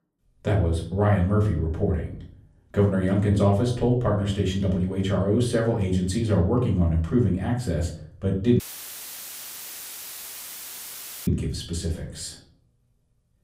That was Ryan Murphy reporting. Governor Yunkin's office told Partner Station WHRO several agencies are working on improving access but didn't give specifics.